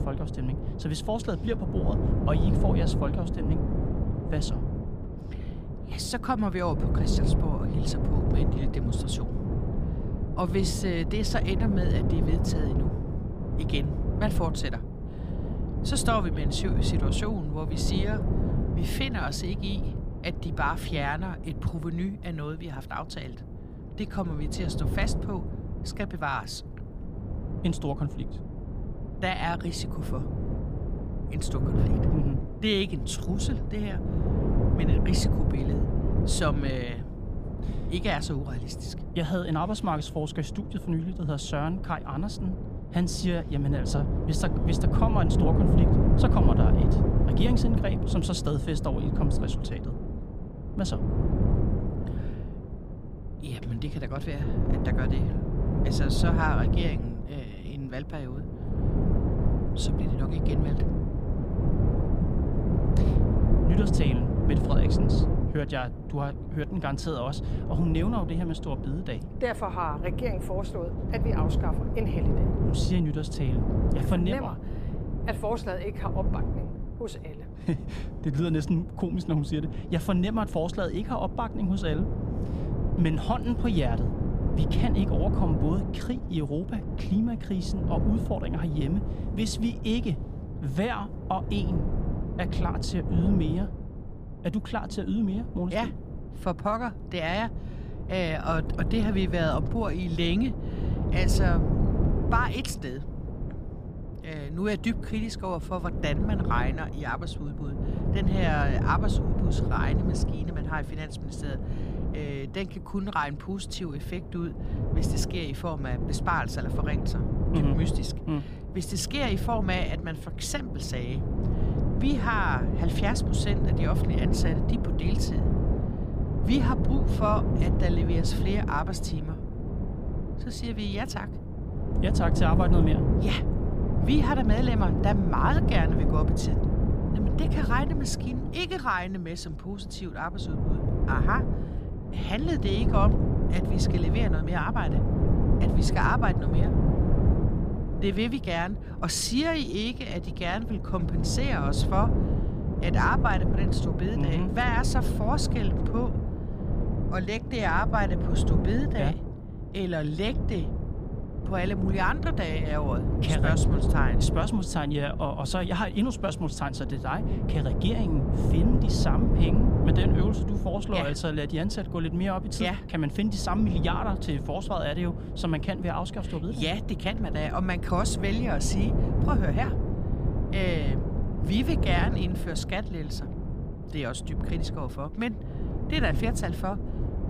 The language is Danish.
folkeafstemning. Så hvis forslaget bliver på bordet, og I ikke får jeres folkeafstemning, hvad så? Ja, så kommer vi over på Christiansborg og hilser på med en lille demonstration. Og hvis det så ender med, at det er vedtaget endnu, igen, man fortsætter, så står vi med en situation, hvor vi siger, vi finder os ikke i, at de bare fjerner et proveny af noget, vi har haft aftalt. Det kommer vi til at stå fast på, skal bevares. En stor konflikt. Der er risiko for en stor konflikt. Mm-hmm. Det er ikke en trussel, det her, men et risikobillede, som øh, ikke er så urealistisk. Jeg havde en arbejdsmarkedsforsker i studiet for nylig, der hedder Søren Kai Andersen. Han siger, jamen altså, hvis der, hvis der kommer en stor konflikt, så kommer der et regeringsindgreb, som så stadigfester overenskomstresultatet. indkomstresultatet. Hvad så? Jamen, det kan da godt være, at der gør det. Altså, så har regeringen øh, en valgperiode. Så bliver det nok ikke genvalgt. Nytårstalen, Frederiksens, hørte jeg. du har hørt den garanteret også, og hun nævner jo det her med stor dag Derfor har regeringen foreslået, at vi afskaffer en heldig dag. Hun siger i nytårstalen, at jeg, fornemmer, jeg fornemmer, at forslaget ikke har opbakning hos alle. det lyder næsten komisk, når hun siger det. Jeg fornemmer, at forslaget ikke har opbakning hos alle. Men hånden på hjertet, vi kan ikke overkomme både krig i Europa, klimakrisen og udfordringer herhjemme, hvis vi ikke hver og en er klar til at yde mere. Er du klar til at yde mere, Mona Skib? Ja, for pokker, det er jeg. Og det har vi været ombord i længe. Altså, bare et sted. Nu er jeg dybt kritisk over for, hvordan man regner i arbejdsudbud. Den her arbejdsudbudsregnemaskine, man har i Finansministeriet, den kan kun regne positiv effekt ud, hvis det sker i form af besparelser eller forringelser. Det er mystisk. Mm-hmm. Mm-hmm. Hvis det sker i form af, at man for eksempel sagde, vi har 70 procent af de offentlige ansatte, de er på deltid. Vi har brug for, at der leveres flere arbejdstimer. Så siger vi ja tak. Ja tak til at arbejde noget mere. Ja. Vi har der medlemmer, der meget gerne vil gå op i tid. Jamen, det kan regnemaskinen ikke regne med som positivt arbejdsudbud. Aha handlede det ikke om at vi skal levere noget mere arbejde, at vi skal arbejde noget mere. Det vil vi gerne, og siger i ikke at I gerne vil kompensere os for at arbejde på den store bededag. Mm-hmm. Hvad er så forskellen på at lægge det arbejde på store bededag ja. eller lægge det på alle mulige andre dage af året. Spørgsmålstegn. Spørgsmålstegn, ja. Og, og så, jeg har endnu et spørgsmålstegn, så det er dig. Kan regeringen finde de samme penge med den øvelse, du foreslår? Ja. Altså, lad de ansatte gå lidt mere op i tid? Ja. Kan man finde de samme milliarder til forsvaret? Er det jo, som man kan ved at afskaffe Ja, det kan man da. Og man kan også okay. vælge at sige, prøv at høre her. Øh, vi vil gerne indføre skatledelser. Det er også dybt kritisk overfor. Men det er der et fjertal for.